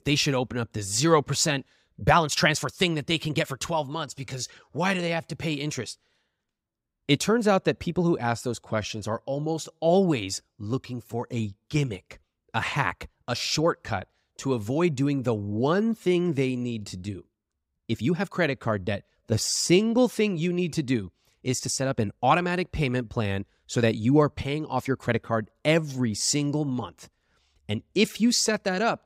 they should open up the 0% balance transfer thing that they can get for 12 months because why do they have to pay interest? It turns out that people who ask those questions are almost always looking for a gimmick. A hack, a shortcut to avoid doing the one thing they need to do. If you have credit card debt, the single thing you need to do is to set up an automatic payment plan so that you are paying off your credit card every single month. And if you set that up,